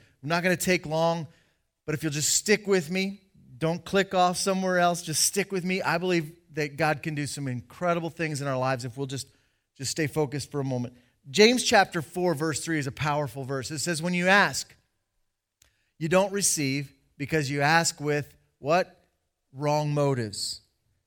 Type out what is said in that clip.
I'm not going to take long, but if you'll just stick with me, don't click off somewhere else. Just stick with me. I believe that God can do some incredible things in our lives if we'll just, just stay focused for a moment. James chapter 4, verse 3 is a powerful verse. It says, When you ask, you don't receive. Because you ask with, what? Wrong motives.